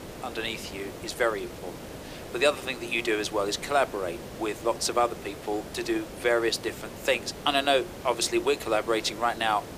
underneath you is very important. But the other thing that you do as well is collaborate with lots of other people to do various different things. And I know, obviously, we're collaborating right now